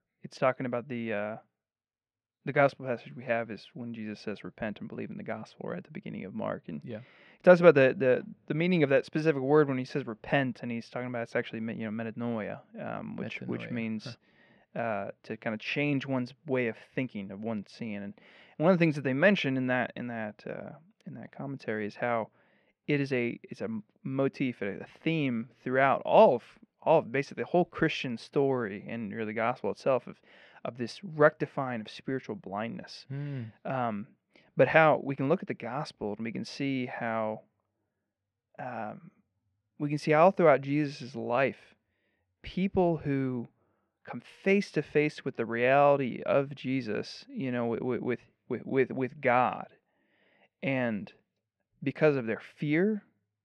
it's talking about the uh, the gospel passage we have is when Jesus says repent and believe in the gospel right at the beginning of Mark, and yeah. it talks about the the the meaning of that specific word when he says repent, and he's talking about it's actually you know metanoia, um, which metanoia. which means huh. uh, to kind of change one's way of thinking of one's seeing, and one of the things that they mention in that in that uh, in that commentary is how. It is a it's a motif, a theme throughout all of, all of basically the whole Christian story and really the gospel itself of of this rectifying of spiritual blindness. Mm. Um, but how we can look at the gospel and we can see how um, we can see how throughout Jesus' life, people who come face to face with the reality of Jesus, you know, with with with with God, and because of their fear